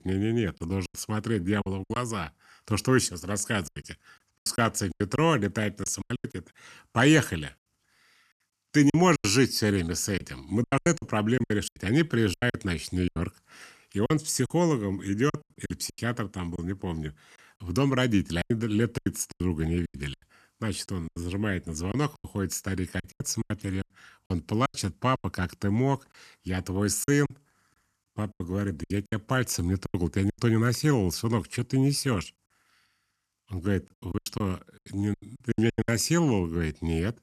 нет нет не ты должен смотреть дьявола в глаза. То, что вы сейчас рассказываете. Спускаться в метро, летать на самолете. Поехали. Ты не можешь жить все время с этим. Мы должны эту проблему решить. Они приезжают, значит, в Нью-Йорк. И он с психологом идет, или психиатр там был, не помню, в дом родителей. Они лет 30 друг друга не видели. Значит, он нажимает на звонок, выходит старик-отец с матери. Он плачет. Папа, как ты мог? Я твой сын. Папа говорит, да я тебя пальцем не трогал. тебя никто не насиловал, сынок? Что ты несешь? Он говорит, вы что, не... ты меня не насиловал? Он говорит, нет.